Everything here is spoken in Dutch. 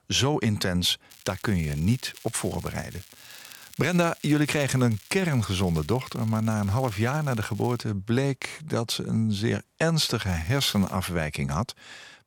zo intens, daar kun je je niet op voorbereiden. Brenda, jullie kregen een kerngezonde dochter, maar na een half jaar na de geboorte bleek dat ze een zeer ernstige hersenafwijking had